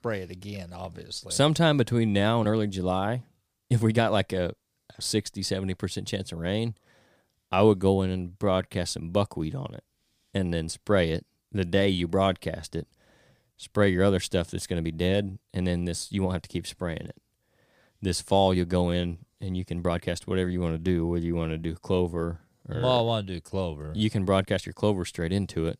it again, obviously. Sometime between now and early July, if we got like a 60%, 70 percent chance of rain, I would go in and broadcast some buckwheat on it, and then spray it the day you broadcast it. Spray your other stuff that's going to be dead. And then this, you won't have to keep spraying it. This fall, you'll go in and you can broadcast whatever you want to do. Whether you want to do clover, or well, I want to do clover. You can broadcast your clover straight into it.